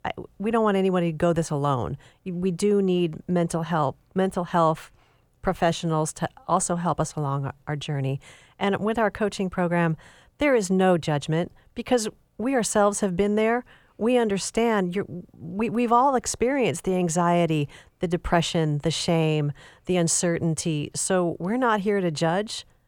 I, we don't want anybody to go this alone. We do need mental help, mental health professionals to also help us along our journey. And with our coaching program, there is no judgment because we ourselves have been there. We understand, you're, we, we've all experienced the anxiety, the depression, the shame, the uncertainty. So we're not here to judge